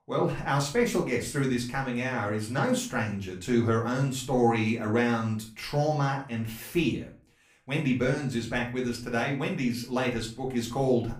Well, our special guest through this coming hour is no stranger to her own story around trauma and fear. Wendy Burns is back with us today. Wendy's latest book is called